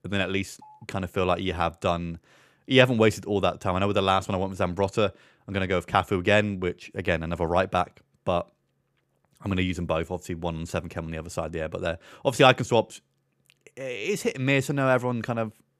And then at least kind of feel like you have done you haven't wasted all that time. I know with the last one I went with Zambrotta. I'm gonna go with Cafu again, which again, another right back, but I'm gonna use them both. Obviously, one on seven came on the other side there. Yeah, but there obviously icon swaps, it's it's hitting me, so now everyone kind of